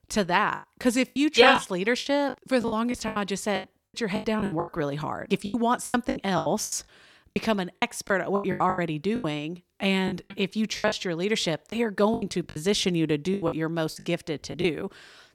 to that. Because if you trust yeah. leadership, for the longest time, I just said, put your head down and work really hard. If you want something else, become an expert at what you're already doing and if you trust your leadership they are going to position you to do what you're most gifted to do